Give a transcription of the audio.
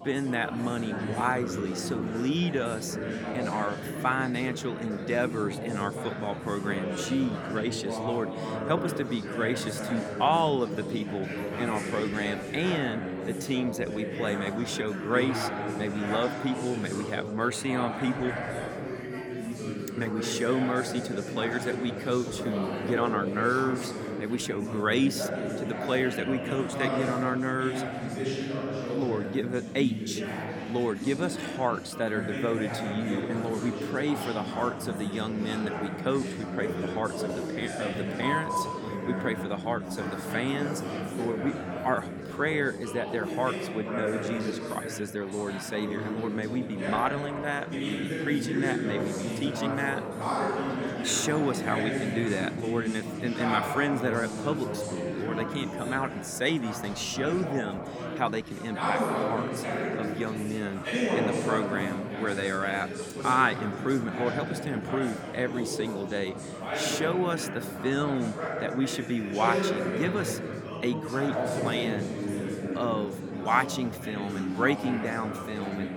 that money wisely. So lead us in our financial endeavors in our football program. G, gracious. Lord, help us to be gracious to all of the people in our program and the teams that we play. May we show grace. May we love people. May we have mercy on people. May we show mercy to the players that we coach who get on our nerves. May we show grace to the players that we coach that get on our nerves. Lord, give it H. Lord, give us hearts that are devoted to you. And Lord, we pray for the hearts of the young men that we coach. We pray for the hearts of the, par- of the parents. We pray for the hearts of the fans. Lord, we, our prayer is that their hearts would know Jesus Christ as their Lord and Savior. And Lord, may we be modeling that. May we be preaching that. May we be teaching that. Show us how we can do that, Lord. And if, and my friends that are at public school, Lord, they can't come out and say these things. Show them how they can impact the hearts of young men in the program where they are at. I, improvement, Lord, help us to improve every single day. Show us the film that we should be watching. Give us a great plan of watching film and breaking down film and